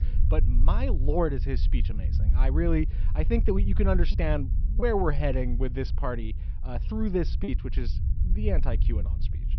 but my lord, is his speech amazing? I really, I think that you can understand where we're heading with this party uh, through this speech, which is. The anti QAnon speech.